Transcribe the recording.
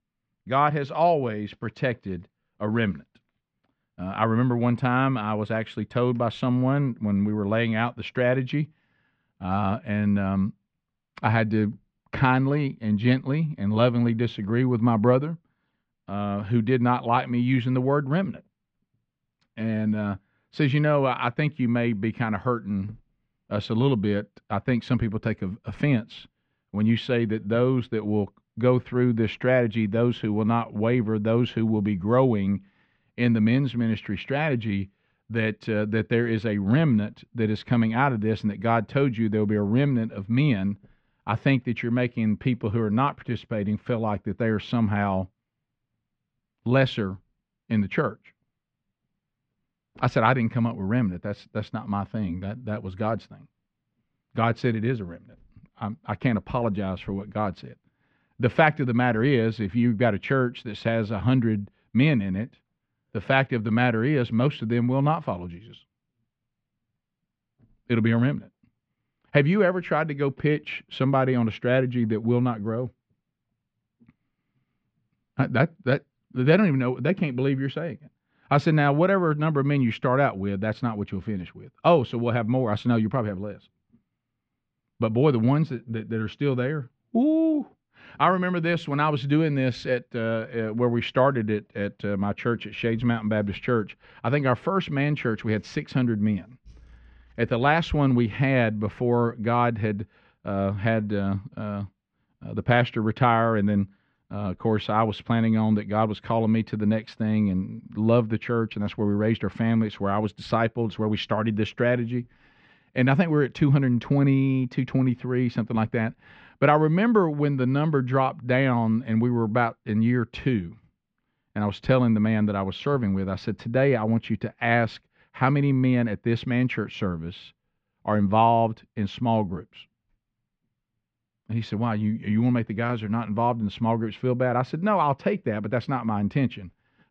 God has always protected a remnant. Uh, I remember one time I was actually told by someone when we were laying out the strategy, uh, and um, I had to kindly and gently and lovingly disagree with my brother uh, who did not like me using the word remnant. And, uh, says, so you know, i think you may be kind of hurting us a little bit. i think some people take offense when you say that those that will go through this strategy, those who will not waver, those who will be growing in the men's ministry strategy, that, uh, that there is a remnant that is coming out of this and that god told you there will be a remnant of men, i think that you're making people who are not participating feel like that they are somehow lesser in the church. I said I didn't come up with a remnant. That's that's not my thing. That that was God's thing. God said it is a remnant. I'm, I can't apologize for what God said. The fact of the matter is, if you've got a church that has a hundred men in it, the fact of the matter is, most of them will not follow Jesus. It'll be a remnant. Have you ever tried to go pitch somebody on a strategy that will not grow? That, that, they don't even know. They can't believe you're saying it i said now whatever number of men you start out with that's not what you'll finish with oh so we'll have more i said no you will probably have less but boy the ones that, that, that are still there ooh i remember this when i was doing this at, uh, at where we started it at, at uh, my church at shades mountain baptist church i think our first man church we had 600 men at the last one we had before god had uh, had uh, uh, the pastor retire and then uh, of course i was planning on that god was calling me to the next thing and love the church and that's where we raised our families where i was disciples where we started this strategy and i think we we're at 220 223 something like that but i remember when the number dropped down and we were about in year two and i was telling the man that i was serving with i said today i want you to ask how many men at this man church service are involved in small groups and he said, Why? You, you want to make the guys who are not involved in the small groups feel bad? I said, No, I'll take that, but that's not my intention.